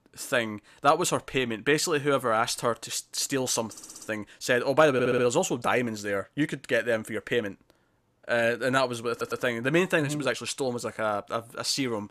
thing that was her payment basically whoever asked her to s- steal something said oh by the way there's also diamonds there you could get them for your payment uh, and that was the thing the main thing mm-hmm. that she was actually stolen was like a, a, a serum